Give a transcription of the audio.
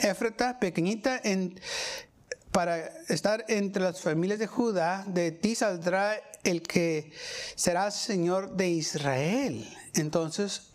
Efrata, pequeñita en para estar entre las familias de Judá, de ti saldrá el que será Señor de Israel. Entonces